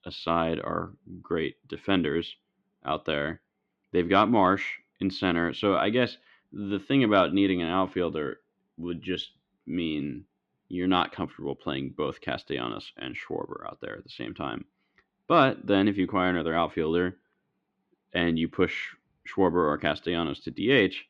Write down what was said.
aside, are great defenders out there. They've got Marsh in center. So I guess the thing about needing an outfielder would just mean you're not comfortable playing both Castellanos and Schwarber out there at the same time. But then if you acquire another outfielder and you push. Schwarber or Castellanos to DH,